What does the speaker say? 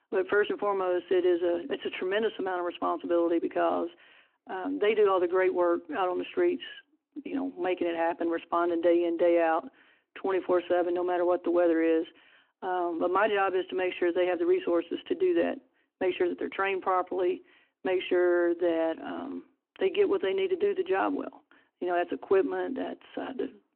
But first and foremost, it is a it's a tremendous amount of responsibility because um, they do all the great work out on the streets, you know, making it happen, responding day in day out, twenty four seven, no matter what the weather is. Um, but my job is to make sure they have the resources to do that, make sure that they're trained properly. Make sure that um, they get what they need to do the job well. You know that's equipment.